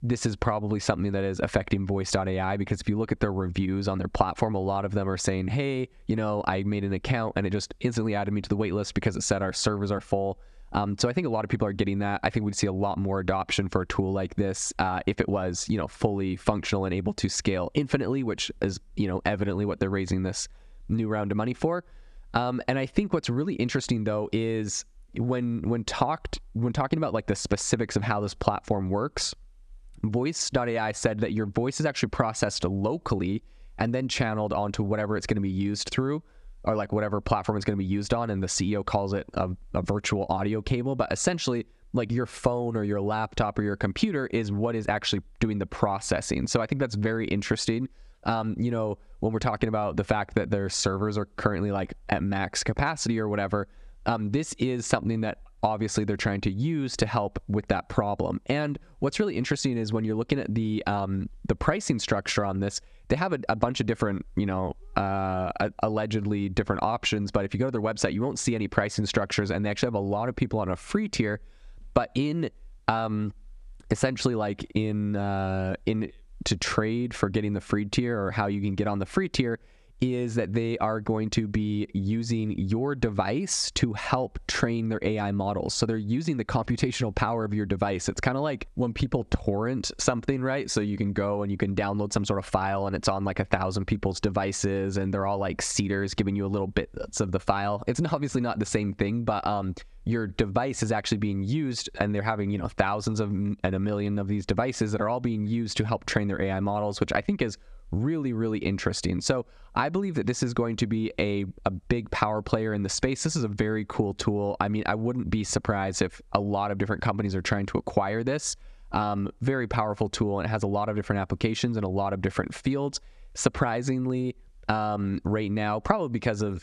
this is probably something that is affecting voice.ai because if you look at their reviews on their platform a lot of them are saying hey you know i made an account and it just instantly added me to the waitlist because it said our servers are full um, so i think a lot of people are getting that i think we'd see a lot more adoption for a tool like this uh, if it was you know fully functional and able to scale infinitely which is you know evidently what they're raising this new round of money for um, and i think what's really interesting though is when when talked when talking about like the specifics of how this platform works voice.ai said that your voice is actually processed locally and then channeled onto whatever it's going to be used through or like whatever platform it's going to be used on and the ceo calls it a, a virtual audio cable but essentially like your phone or your laptop or your computer is what is actually doing the processing so i think that's very interesting um you know when we're talking about the fact that their servers are currently like at max capacity or whatever um this is something that obviously they're trying to use to help with that problem. And what's really interesting is when you're looking at the um, the pricing structure on this, they have a, a bunch of different, you know, uh allegedly different options. But if you go to their website, you won't see any pricing structures and they actually have a lot of people on a free tier. But in um essentially like in uh in to trade for getting the free tier or how you can get on the free tier is that they are going to be using your device to help train their ai models so they're using the computational power of your device it's kind of like when people torrent something right so you can go and you can download some sort of file and it's on like a thousand people's devices and they're all like cedars giving you a little bit of the file it's obviously not the same thing but um, your device is actually being used and they're having you know thousands of m- and a million of these devices that are all being used to help train their ai models which i think is really really interesting so I believe that this is going to be a, a big power player in the space. This is a very cool tool. I mean, I wouldn't be surprised if a lot of different companies are trying to acquire this. Um, very powerful tool, and it has a lot of different applications and a lot of different fields. Surprisingly, um, right now, probably because of